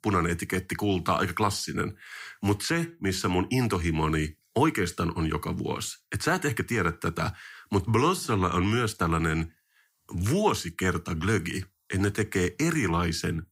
punainen etiketti, kultaa, aika klassinen. Mutta se, missä mun intohimoni oikeastaan on joka vuosi. Et sä et ehkä tiedä tätä, mutta Blossalla on myös tällainen vuosikerta glögi, että ne tekee erilaisen